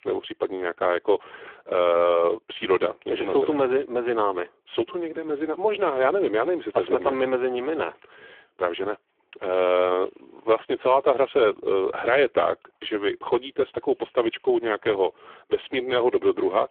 nebo případně nějaká jako uh, příroda. Takže jsou tu mezi, mezi námi. Jsou tu někde mezi námi? Možná, já nevím, já nevím, jestli to ta jsme země? tam my mezi nimi, ne? Právě, ne vlastně celá ta hra se hraje tak, že vy chodíte s takovou postavičkou nějakého vesmírného dobrodruha,